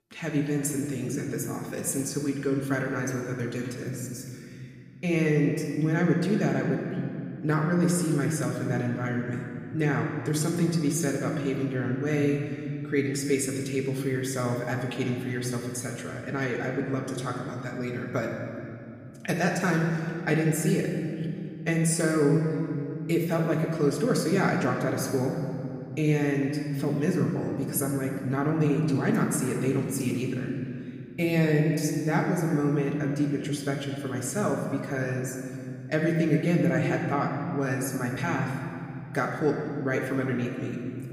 have events and things at this office and so we'd go and fraternize with other dentists and when i would do that i would not really see myself in that environment now there's something to be said about paving your own way creating space at the table for yourself advocating for yourself etc and I, I would love to talk about that later but at that time i didn't see it and so it felt like a closed door so yeah i dropped out of school and felt miserable because i'm like not only do i not see it they don't see it either and that was a moment of deep introspection for myself because Everything again that I had thought was my path got pulled right from underneath me